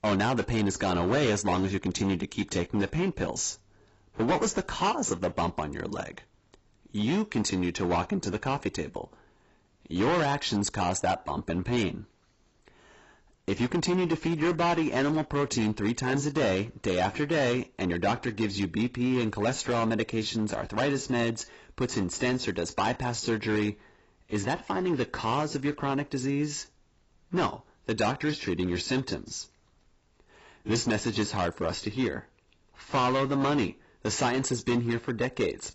Oh, now the pain has gone away as long as you continue to keep taking the pain pills. But what was the cause of the bump on your leg? You continue to walk into the coffee table. Your actions cause that bump and pain. If you continue to feed your body animal protein three times a day, day after day, and your doctor gives you BP and cholesterol medications, arthritis meds, puts in stents, or does bypass surgery, is that finding the cause of your chronic disease? No, the doctor is treating your symptoms. This message is hard for us to hear. Follow the money. The science has been here for decades,